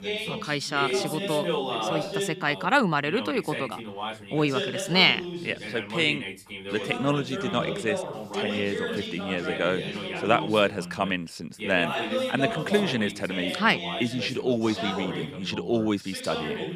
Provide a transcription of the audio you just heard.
、まあ会社、仕事、そういった世界から生まれるということが多いわけですね。Yeah, so ping… The technology did not exist ten years or fifteen years ago, so that word has come in since then. And the conclusion is, Tadamie, is you should always be reading, you should always be studying,